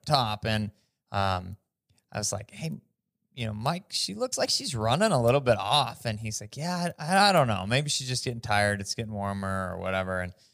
top and um, i was like hey you know mike she looks like she's running a little bit off and he's like yeah i, I don't know maybe she's just getting tired it's getting warmer or whatever and